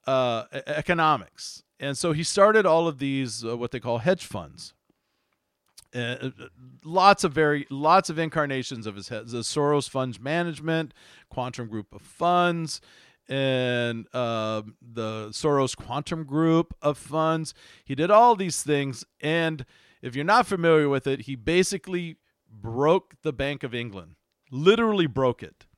economics and so he started all of these uh, what they call hedge funds uh, lots of very lots of incarnations of his head the soros funds management quantum group of funds and uh, the soros quantum group of funds he did all these things and if you're not familiar with it he basically broke the bank of england literally broke it